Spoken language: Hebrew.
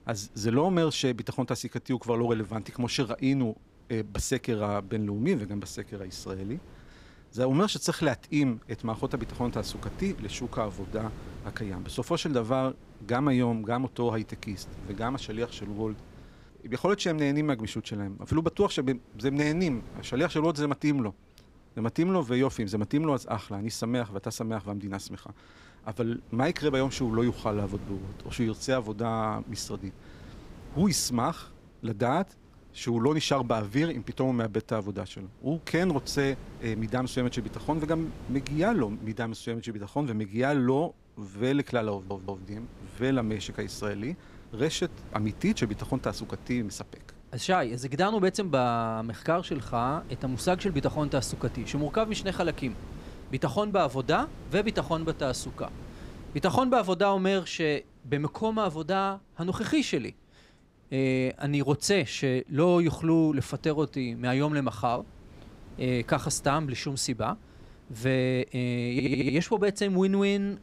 אז זה לא אומר שביטחון תעסיקתי הוא כבר לא רלוונטי כמו שראינו בסקר הבינלאומי וגם בסקר הישראלי. זה אומר שצריך להתאים את מערכות הביטחון התעסוקתי לשוק העבודה הקיים. בסופו של דבר, גם היום, גם אותו הייטקיסט וגם השליח של וולד, יכול להיות שהם נהנים מהגמישות שלהם. אפילו בטוח שהם נהנים, השליח של וולד זה מתאים לו. זה מתאים לו ויופי, אם זה מתאים לו אז אחלה, אני שמח ואתה שמח והמדינה שמחה. אבל מה יקרה ביום שהוא לא יוכל לעבוד בוולד, או שהוא ירצה עבודה משרדית? הוא ישמח לדעת... שהוא לא נשאר באוויר אם פתאום הוא מאבד את העבודה שלו. הוא כן רוצה מידה מסוימת של ביטחון, וגם מגיעה לו מידה מסוימת של ביטחון, ומגיעה לו ולכלל העובדים ולמשק הישראלי רשת אמיתית של ביטחון תעסוקתי מספק. אז שי, אז הגדרנו בעצם במחקר שלך את המושג של ביטחון תעסוקתי, שמורכב משני חלקים, ביטחון בעבודה וביטחון בתעסוקה. ביטחון בעבודה אומר שבמקום העבודה הנוכחי שלי, Uh, אני רוצה שלא יוכלו לפטר אותי מהיום למחר, uh, ככה סתם, בלי שום סיבה. ויש uh, פה בעצם ווין ווין